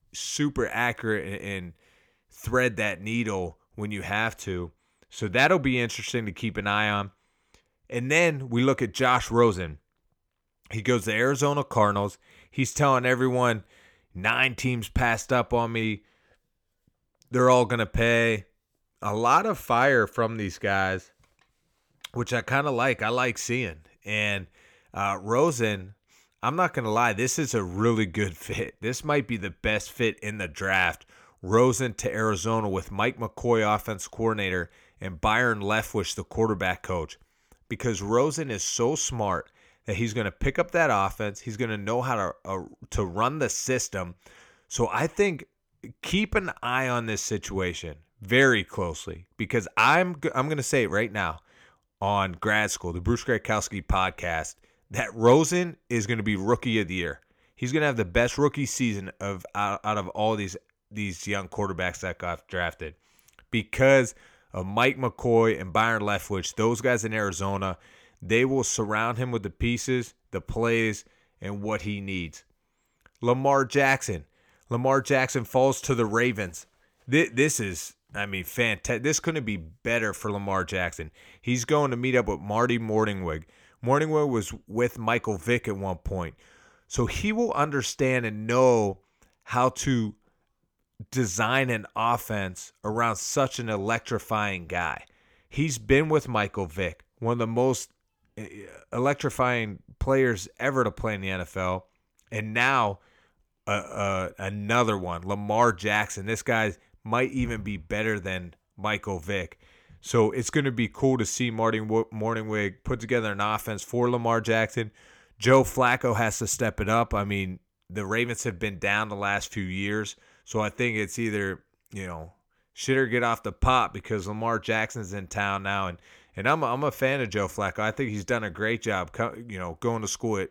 super accurate and thread that needle when you have to? So that'll be interesting to keep an eye on. And then we look at Josh Rosen, he goes to Arizona Cardinals. He's telling everyone nine teams passed up on me, they're all gonna pay. A lot of fire from these guys, which I kind of like. I like seeing. And uh, Rosen, I'm not going to lie, this is a really good fit. This might be the best fit in the draft. Rosen to Arizona with Mike McCoy, offense coordinator, and Byron Lefwish, the quarterback coach. Because Rosen is so smart that he's going to pick up that offense. He's going to know how to, uh, to run the system. So I think keep an eye on this situation very closely because I'm, I'm going to say it right now. On grad school, the Bruce Krakowski podcast that Rosen is going to be Rookie of the Year. He's going to have the best rookie season of out, out of all these these young quarterbacks that got drafted because of Mike McCoy and Byron Leftwich. Those guys in Arizona, they will surround him with the pieces, the plays, and what he needs. Lamar Jackson, Lamar Jackson falls to the Ravens. This, this is. I mean, fantastic! This couldn't be better for Lamar Jackson. He's going to meet up with Marty Morningwig. Morningwig was with Michael Vick at one point, so he will understand and know how to design an offense around such an electrifying guy. He's been with Michael Vick, one of the most electrifying players ever to play in the NFL, and now uh, uh, another one, Lamar Jackson. This guy's. Might even be better than Michael Vick, so it's going to be cool to see Martin w- Morningwig put together an offense for Lamar Jackson. Joe Flacco has to step it up. I mean, the Ravens have been down the last few years, so I think it's either you know, shit or get off the pot because Lamar Jackson's in town now, and and I'm a, I'm a fan of Joe Flacco. I think he's done a great job. You know, going to school at